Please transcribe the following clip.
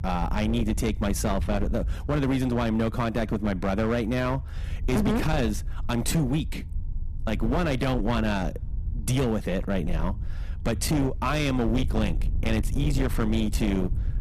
Uh, i need to take myself out of the one of the reasons why i'm no contact with my brother right now is mm-hmm. because i'm too weak like one i don't want to Deal with it right now. But two, I am a weak link, and it's easier for me to